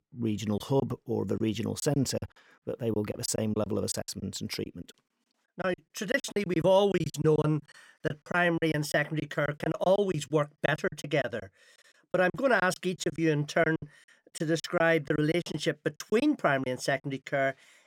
regional hub or the regional centre, that they will get the same level of assessment and treatment. Now, traditionally, we've always known that primary and secondary care can always work better together. But I'm going to ask each of you in turn to describe the relationship between primary and secondary care